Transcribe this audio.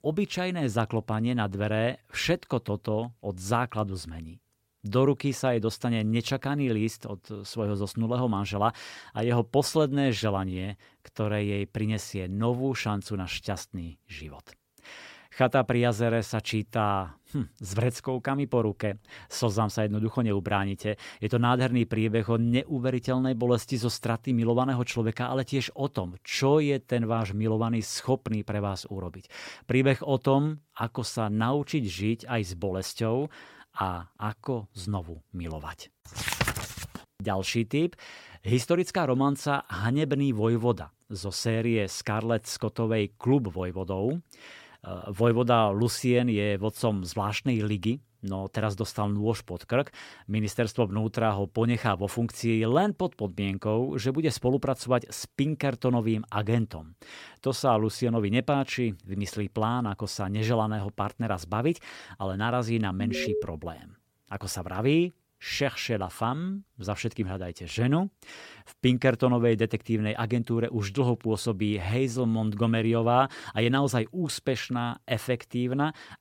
obyčajné zaklopanie na dvere všetko toto od základu zmení. Do ruky sa jej dostane nečakaný list od svojho zosnulého manžela a jeho posledné želanie, ktoré jej prinesie novú šancu na šťastný život. Chata pri jazere sa číta hm, s vreckoukami po ruke. Sozám sa jednoducho neubránite. Je to nádherný príbeh o neuveriteľnej bolesti zo straty milovaného človeka, ale tiež o tom, čo je ten váš milovaný schopný pre vás urobiť. Príbeh o tom, ako sa naučiť žiť aj s bolesťou a ako znovu milovať. Ďalší typ. Historická romanca Hanebný vojvoda zo série Scarlett Scottovej Klub vojvodov. Vojvoda Lucien je vodcom zvláštnej ligy, no teraz dostal nôž pod krk. Ministerstvo vnútra ho ponechá vo funkcii len pod podmienkou, že bude spolupracovať s Pinkertonovým agentom. To sa Lucienovi nepáči, vymyslí plán, ako sa neželaného partnera zbaviť, ale narazí na menší problém. Ako sa vraví, Cherche la femme, za všetkým hľadajte ženu. V Pinkertonovej detektívnej agentúre už dlho pôsobí Hazel Montgomeryová a je naozaj úspešná, efektívna